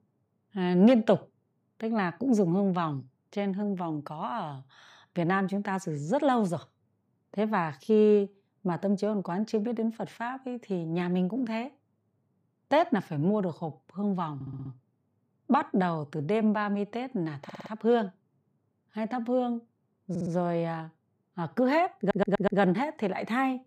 à, liên tục, tức là cũng dùng hương vòng, trên hương vòng có ở Việt Nam chúng ta sử rất lâu rồi. Thế và khi mà tâm chiếu hoàn quán chưa biết đến Phật pháp ấy, thì nhà mình cũng thế. Tết là phải mua được hộp hương vòng, bắt đầu từ đêm 30 Tết là thắp hương, hay thắp hương, rồi à, cứ hết gần hết thì lại thay,